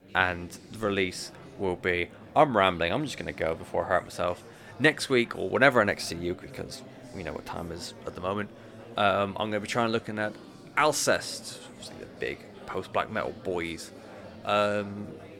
and the release will be? I'm rambling. I'm just going to go before I hurt myself. Next week or whenever I next see you because. We you know what time is at the moment. Um, I'm going to be trying looking at Alcest. obviously the big post black metal boys. Um,